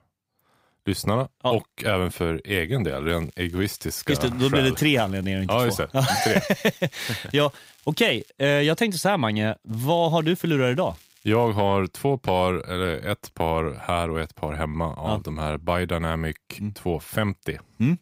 lyssnarna ja. och även för egen del, den egoistiska. Just det, då själv. blir det tre anledningar och inte ja, två. Ja, just det. okej. Jag tänkte så här Mange, vad har du för lurar idag? Jag har två par, eller ett par här och ett par hemma av ja. de här Bidynamic mm. 250. Mm.